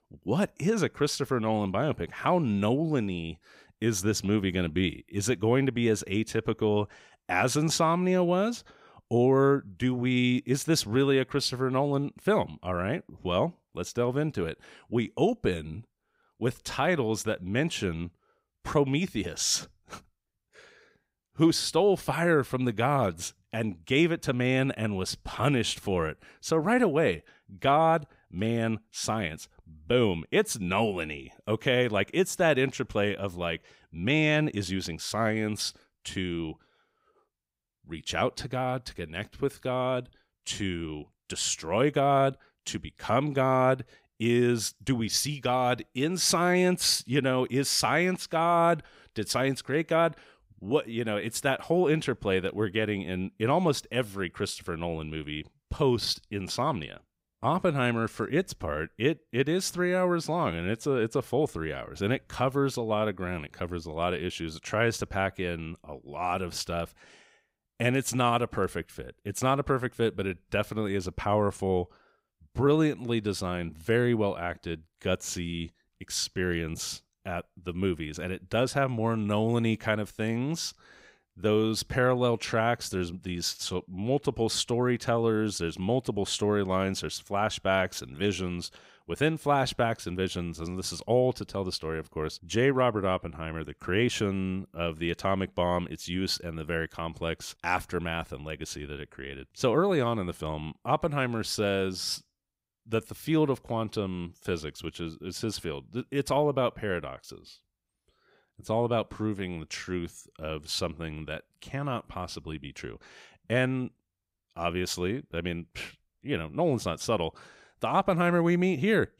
what is a christopher nolan biopic how nolany is this movie going to be is it going to be as atypical as insomnia was or do we is this really a Christopher Nolan film? All right? Well, let's delve into it. We open with titles that mention Prometheus, who stole fire from the gods and gave it to man and was punished for it. So right away, God, man, science. Boom, it's Nolany, okay? Like it's that interplay of like, man is using science to reach out to god to connect with god to destroy god to become god is do we see god in science you know is science god did science create god what you know it's that whole interplay that we're getting in, in almost every christopher nolan movie post insomnia oppenheimer for its part it it is three hours long and it's a it's a full three hours and it covers a lot of ground it covers a lot of issues it tries to pack in a lot of stuff and it's not a perfect fit. It's not a perfect fit, but it definitely is a powerful, brilliantly designed, very well acted, gutsy experience at the movies. And it does have more Nolan y kind of things those parallel tracks there's these multiple storytellers there's multiple storylines there's flashbacks and visions within flashbacks and visions and this is all to tell the story of course J Robert Oppenheimer the creation of the atomic bomb its use and the very complex aftermath and legacy that it created so early on in the film Oppenheimer says that the field of quantum physics which is, is his field it's all about paradoxes it's all about proving the truth of something that cannot possibly be true and obviously i mean you know nolan's not subtle the oppenheimer we meet here